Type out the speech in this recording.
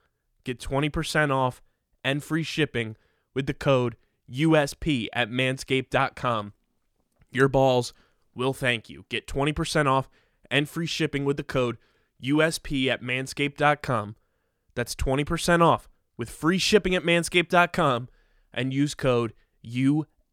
get 20% off and free shipping with the code usp at manscaped.com your balls will thank you get 20% off and free shipping with the code usp at manscaped.com that's 20% off with free shipping at manscaped.com and use code